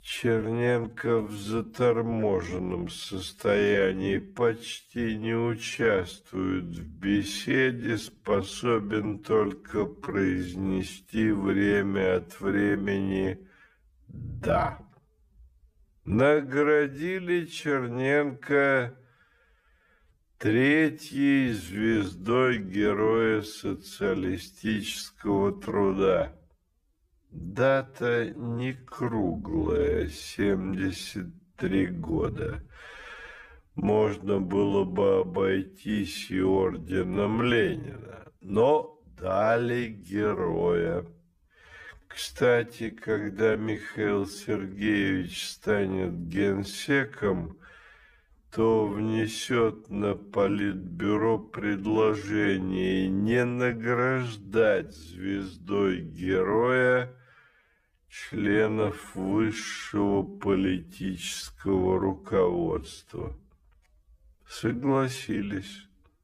Черненко в заторможенном состоянии почти не участвует в беседе, способен только произнести время от времени ⁇ да ⁇ Наградили Черненко третьей звездой героя социалистического труда. Дата не круглая, 73 года. Можно было бы обойтись и орденом Ленина. Но дали героя. Кстати, когда Михаил Сергеевич станет генсеком, то внесет на политбюро предложение не награждать звездой героя членов высшего политического руководства.